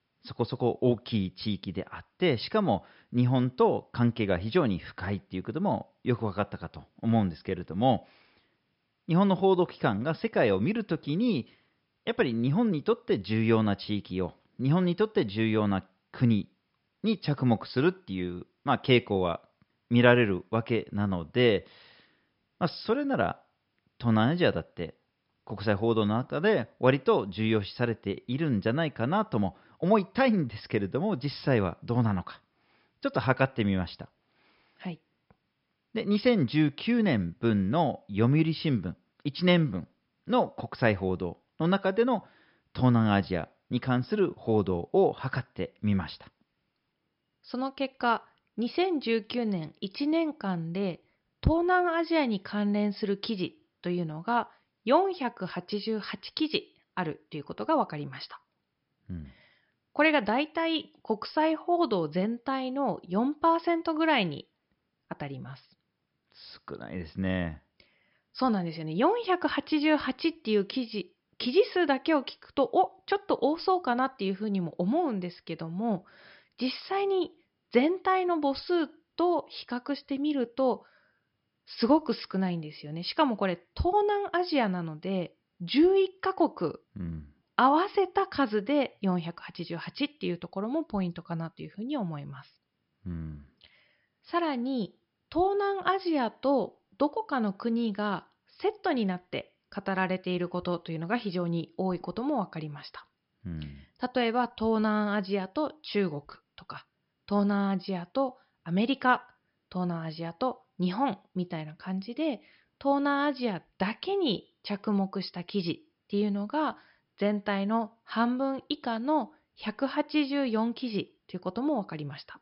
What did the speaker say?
そこそこ大きい地域であってしかも日本と関係が非常に深いっていうこともよく分かったかと思うんですけれども日本の報道機関が世界を見る時にやっぱり日本にとって重要な地域を日本にとって重要な国に着目するっていう、まあ、傾向は見られるわけなので、まあ、それなら東南アジアだって国際報道の中で割と重要視されているんじゃないかなとも思いたいんですけれども実際はどうなのかちょっと測ってみました、はい、で2019年分の読売新聞1年分の国際報道の中での東南アジアに関する報道を測ってみました。その結果、二千十九年一年間で東南アジアに関連する記事というのが四百八十八記事あるということが分かりました。うん、これがだいたい国際報道全体の四パーセントぐらいに当たります。少ないですね。そうなんですよね。四百八十八っていう記事記事数だけを聞くと、おちょっと多そうかなっていうふうにも思うんですけども、実際に全体の母数と比較してみると、すごく少ないんですよね。しかもこれ、東南アジアなので、11カ国合わせた数で488っていうところもポイントかなというふうに思います。うん、さらに、東南アジアとどこかの国がセットになって、語られていいいるこことととうのが非常に多いことも分かりました、うん、例えば東南アジアと中国とか東南アジアとアメリカ東南アジアと日本みたいな感じで東南アジアだけに着目した記事っていうのが全体の半分以下の184記事ということも分かりました